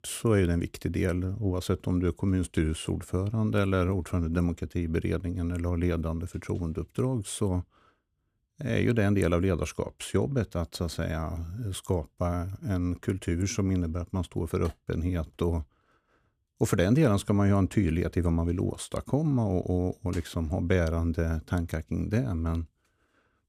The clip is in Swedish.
så är det en viktig del oavsett om du är kommunstyrelseordförande eller ordförande i demokratiberedningen eller har ledande förtroendeuppdrag. Så är ju det en del av ledarskapsjobbet, att, så att säga, skapa en kultur som innebär att man står för öppenhet. Och, och för den delen ska man ju ha en tydlighet i vad man vill åstadkomma och, och, och liksom ha bärande tankar kring det. Men,